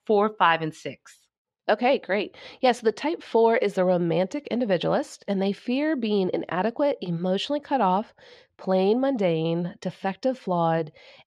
four, five, and six okay great yeah so the type four is a romantic individualist and they fear being inadequate emotionally cut off plain mundane defective flawed